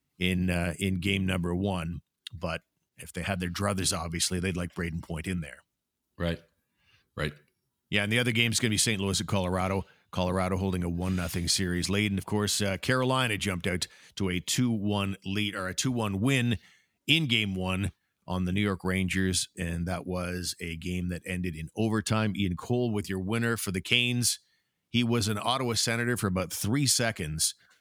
in, uh, in game number one. But if they had their druthers, obviously, they'd like Braden Point in there. Right, right. Yeah, and the other game is going to be St. Louis of Colorado. Colorado holding a one nothing series. Lead. And, of course, uh, Carolina jumped out to a two one lead or a two one win in game one on the New York Rangers, and that was a game that ended in overtime. Ian Cole with your winner for the Canes. He was an Ottawa Senator for about three seconds,